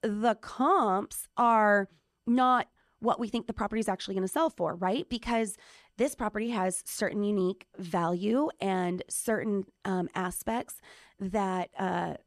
the comps are not what we think the property is actually going to sell for right because this property has certain unique value and certain um, aspects that